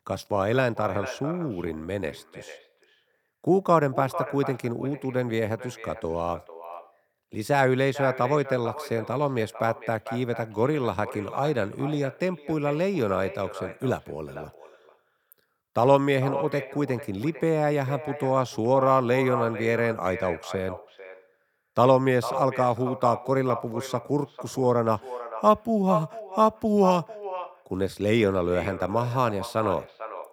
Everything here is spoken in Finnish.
kasvaa eläintarhan suurin menestys. Kuukauden päästä kuitenkin uutuuden viehätys katoaa, Lisää yleisöä tavoitellakseen talomies päättää kiivetä gorillahakin aidan yli ja temppuilla leijonaitauksen yläpuolella. Talomiehen ote kuitenkin lipeää ja hän putoaa suoraan leijonan viereen aitaukseen. Talomies alkaa huutaa korillapuvussa kurkku suorana, apua, apua, kunnes leijona lyö häntä mahaan ja sanoo,